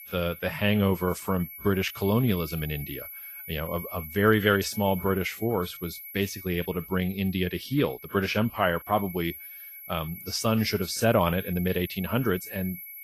the, the hangover from British colonialism in India. You know, a, a very, very small British force was basically able to bring India to heel. The British Empire probably um, the sun should have set on it in the mid 1800s. And